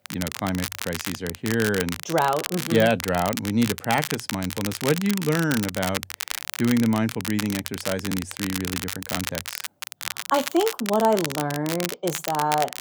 you know, climate crises are here and drought. Mm-hmm. Yeah, drought. We need to practice mindfulness. What did you learn about doing the mindful breathing exercise in these three really different contexts? I think what I learned is that